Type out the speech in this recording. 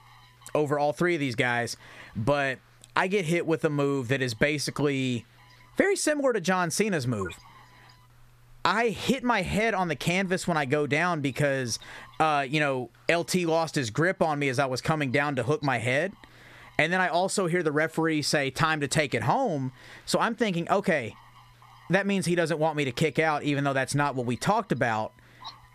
over all three of these guys. But I get hit with a move that is basically very similar to John Cena's move. I hit my head on the canvas when I go down because. Uh, you know lt lost his grip on me as i was coming down to hook my head and then i also hear the referee say time to take it home so i'm thinking okay that means he doesn't want me to kick out even though that's not what we talked about